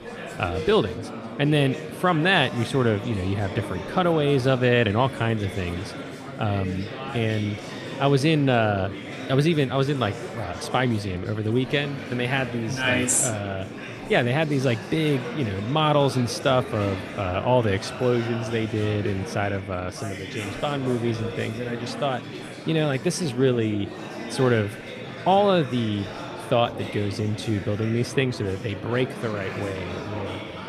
uh, buildings. And then from that, you sort of you know you have different cutaways of it and all kinds of things. Um, and I was in. Uh, i was even i was in like uh, spy museum over the weekend and they had these nice like, uh yeah they had these like big you know models and stuff of uh all the explosions they did inside of uh some of the james bond movies and things and i just thought you know like this is really sort of all of the thought that goes into building these things so that they break the right way or